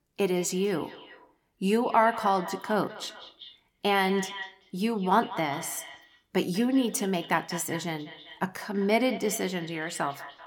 it is you. You are called to coach and you want this, but you need to make that decision a committed decision to yourself.